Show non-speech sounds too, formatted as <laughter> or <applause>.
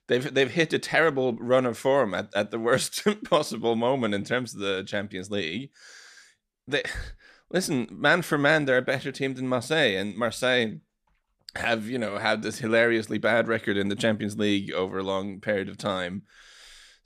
they've they've hit a terrible run of form at, at the worst possible moment in terms of the Champions League. They, <laughs> Listen, man for man, they're a better team than Marseille. And Marseille have, you know, had this hilariously bad record in the Champions League over a long period of time.